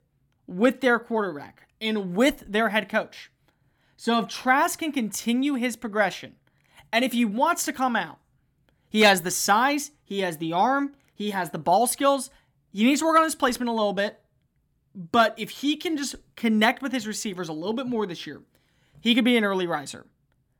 with their quarterback and with their head coach so if trask can continue his progression and if he wants to come out he has the size he has the arm he has the ball skills he needs to work on his placement a little bit but if he can just connect with his receivers a little bit more this year he could be an early riser